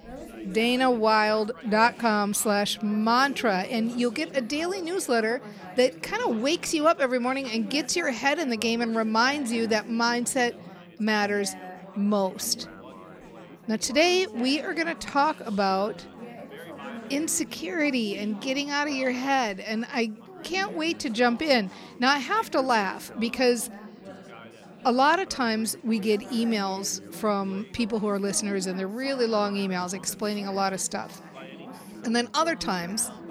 danawild.com/mantra and you'll get a daily newsletter that kind of wakes you up every morning and gets your head in the game and reminds you that mindset matters most. Now today we are going to talk about insecurity and getting out of your head and I can't wait to jump in. Now I have to laugh because a lot of times we get emails from people who are listeners and they're really long emails explaining a lot of stuff. And then other times